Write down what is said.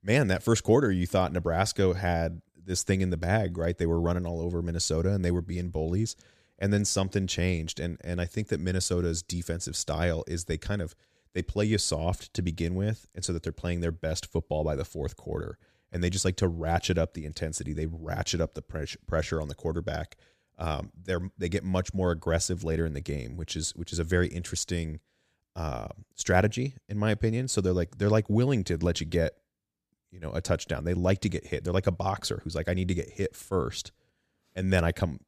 man, that first quarter, you thought Nebraska had this thing in the bag, right? They were running all over Minnesota and they were being bullies. And then something changed, and and I think that Minnesota's defensive style is they kind of they play you soft to begin with, and so that they're playing their best football by the fourth quarter, and they just like to ratchet up the intensity, they ratchet up the pressure on the quarterback. Um, they they get much more aggressive later in the game, which is which is a very interesting uh strategy in my opinion. So they're like they're like willing to let you get you know a touchdown. They like to get hit. They're like a boxer who's like I need to get hit first, and then I come